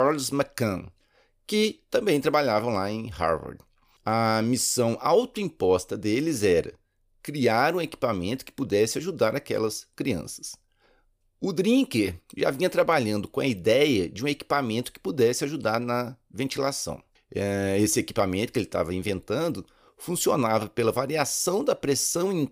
McCann, que também trabalhavam lá em Harvard. A missão autoimposta deles era criar um equipamento que pudesse ajudar aquelas crianças. O Drinker já vinha trabalhando com a ideia de um equipamento que pudesse ajudar na ventilação. Esse equipamento que ele estava inventando funcionava pela variação da pressão